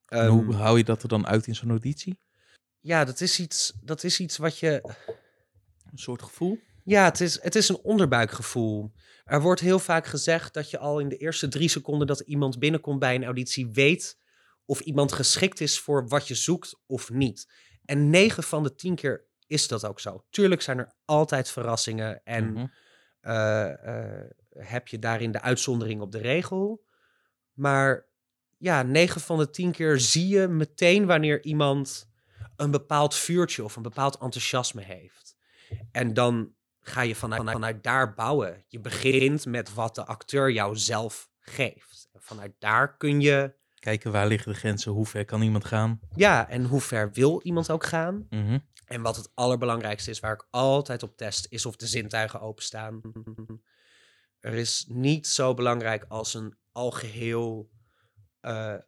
Um... Hoe hou je dat er dan uit in zo'n auditie? Ja, dat is iets. Dat is iets wat je. Een soort gevoel. Ja, het is, het is een onderbuikgevoel. Er wordt heel vaak gezegd dat je al in de eerste drie seconden dat iemand binnenkomt bij een auditie weet of iemand geschikt is voor wat je zoekt of niet. En negen van de tien keer is dat ook zo. Tuurlijk zijn er altijd verrassingen en mm-hmm. uh, uh, heb je daarin de uitzondering op de regel. Maar ja, negen van de tien keer zie je meteen wanneer iemand een bepaald vuurtje of een bepaald enthousiasme heeft. En dan ga je vanuit daar bouwen. Je begint met wat de acteur jou zelf geeft. Vanuit daar kun je... Kijken waar liggen de grenzen, hoe ver kan iemand gaan? Ja, en hoe ver wil iemand ook gaan? Mm-hmm. En wat het allerbelangrijkste is, waar ik altijd op test... is of de zintuigen openstaan. Er is niet zo belangrijk als een algeheel uh,